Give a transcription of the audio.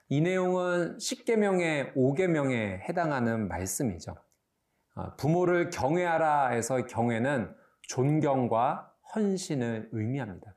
이 내용은 1 0개명의 5개명에 해당하는 말씀이죠. 부모를 경외하라에서 경외는 존경과 헌신을 의미합니다.